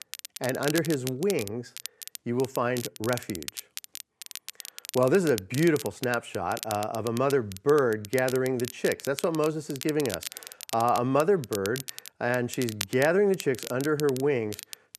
and under his wings, you will find refuge. Well, this is a beautiful snapshot uh, of a mother bird gathering the chicks. That's what Moses is giving us uh, a mother bird, and she's gathering the chicks under her wings